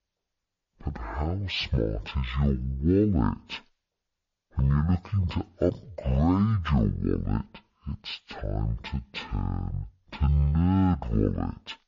but how smart is your wallet? When you're looking to upgrade your wallet, it's time to turn to NerdWallet.